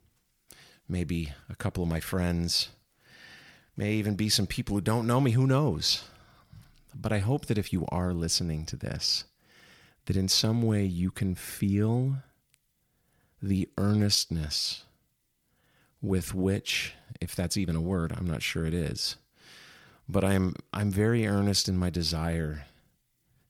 maybe a couple of my friends, may even be some people who don't know me, who knows? But I hope that if you are listening to this, that in some way you can feel the earnestness with which, if that's even a word, I'm not sure it is but i am i'm very earnest in my desire